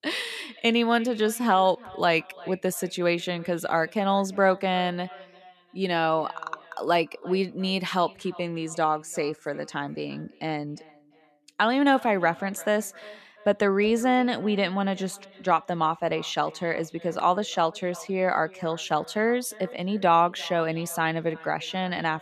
anyone to just help like with this situation because our kennel's broken you know like we need help keeping these dogs safe for the time being and i don't even know if i referenced this but the reason we didn't want to just drop them off at a shelter is because all the shelters here are kill shelters if any dogs show any sign of aggression and